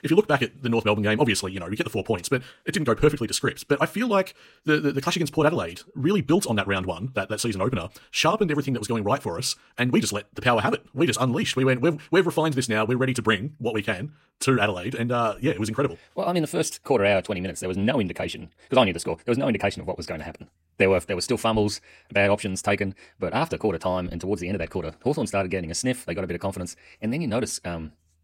if you look back at the North Melbourne game, obviously, you know, we get the four points. But. It didn't go perfectly to script, but I feel like the, the, the clash against Port Adelaide really built on that round one, that, that season opener, sharpened everything that was going right for us, and we just let the power have it. We just unleashed. We went, we've, we've refined this now. We're ready to bring what we can to Adelaide. And uh, yeah, it was incredible. Well, I mean, the first quarter hour, 20 minutes, there was no indication. Because I knew the score. There was no indication of what was going to happen. There were there were still fumbles, bad options taken. But after quarter time and towards the end of that quarter, Hawthorne started getting a sniff. They got a bit of confidence. And then you notice um,